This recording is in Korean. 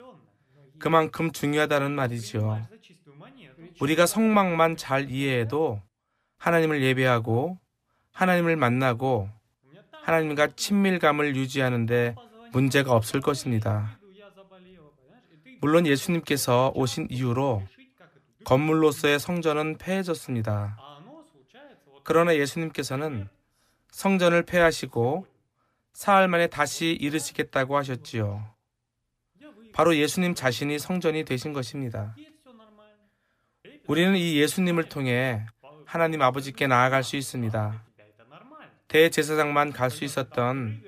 그만큼 중요하다는 말이지요. 우리가 성막만 잘 이해해도 하나님을 예배하고 하나님을 만나고 하나님과 친밀감을 유지하는 데 문제가 없을 것입니다. 물론 예수님께서 오신 이후로 건물로서의 성전은 폐해졌습니다. 그러나 예수님께서는 성전을 폐하시고 사흘만에 다시 이르시겠다고 하셨지요. 바로 예수님 자신이 성전이 되신 것입니다. 우리는 이 예수님을 통해 하나님 아버지께 나아갈 수 있습니다. 대제사장만 갈수 있었던